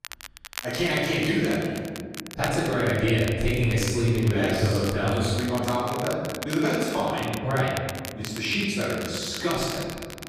I can't. I can't do that again. That's a great idea taking a sleeping bag yes, to a hotel. And just sleep on top of the bed. Cuz the bed's fine. Right. It's the sheets that are disgusting.